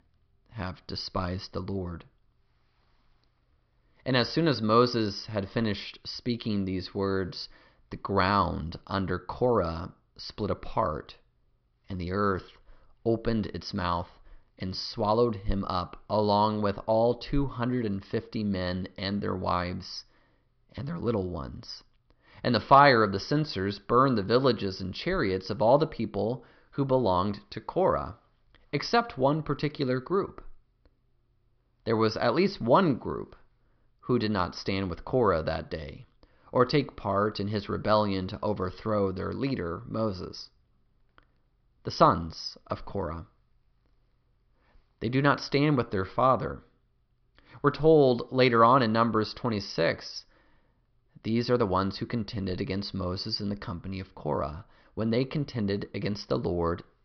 have despised the Lord. And as soon as Moses had finished speaking these words, the ground under Korah split apart, and the earth opened its mouth. And swallowed him up along with all 250 men and their wives and their little ones. And the fire of the censers burned the villages and chariots of all the people who belonged to Korah, except one particular group. There was at least one group who did not stand with Korah that day or take part in his rebellion to overthrow their leader, Moses. The sons of Korah. They do not stand with their father. We're told later on in Numbers 26, these are the ones who contended against Moses in the company of Korah, when they contended against the Lord,